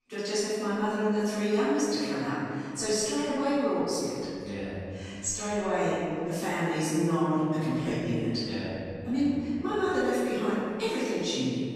it just left my mother and the three youngest to come out so straight away we're all split yeah straight away the family is not a complete unit yeah i mean mm. my mother left behind everything she knew